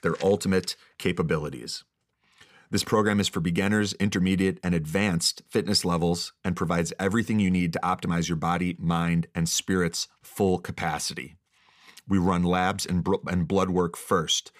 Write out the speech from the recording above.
their ultimate capabilities this program is for beginners intermediate and advanced fitness levels and provides everything you need to optimize your body mind and spirit's full capacity we run labs and, bro- and blood work first